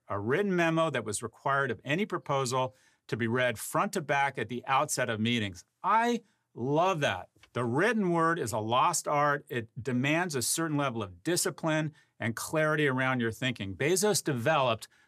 a written memo that was required of any proposal to be read front to back at the outset of meetings. I love that. The written word is a lost art, it demands a certain level of discipline and clarity around your thinking. Bezos developed